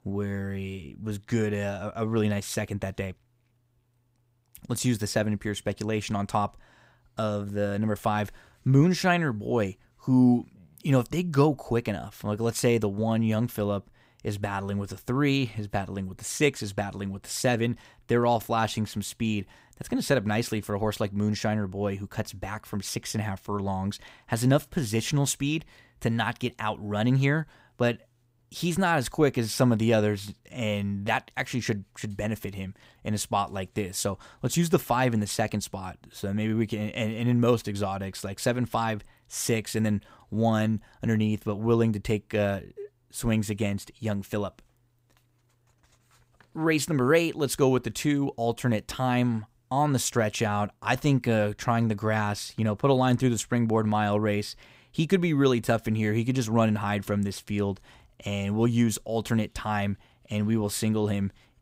where he was good uh, a really nice second that day. Let's use the seven to pure speculation on top of the number five Moonshiner Boy, who. You know, if they go quick enough, like let's say the one young Philip is battling with a three, is battling with the six, is battling with the seven, they're all flashing some speed, that's gonna set up nicely for a horse like Moonshiner Boy, who cuts back from six and a half furlongs, has enough positional speed to not get out running here, but he's not as quick as some of the others, and that actually should should benefit him in a spot like this. So let's use the five in the second spot, so maybe we can and, and in most exotics, like seven, five, six, and then one underneath but willing to take uh, swings against young philip race number eight let's go with the two alternate time on the stretch out i think uh, trying the grass you know put a line through the springboard mile race he could be really tough in here he could just run and hide from this field and we'll use alternate time and we will single him